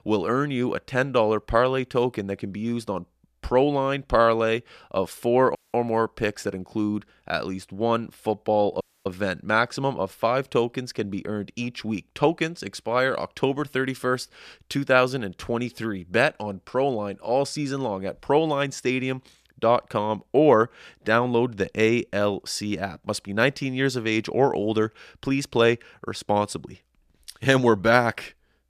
will earn you a ten dollar parlay token that can be used on Pro Line parlay of four or more picks that include at least one football event. Maximum of five tokens can be earned each week. Tokens expire October 31st, 2023. Bet on Proline all season long at prolinestadium.com or download the ALC app. Must be 19 years of age or older. Please play responsibly. And we're back